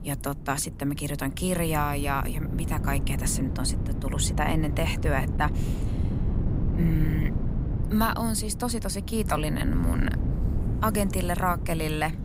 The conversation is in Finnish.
ja tota, sitten me kirjoitan kirjaa ja, ja mitä kaikkea tässä nyt on sitten tullut sitä ennen tehtyä. Että mm, mä oon siis tosi tosi kiitollinen mun... Agentille Raakelille,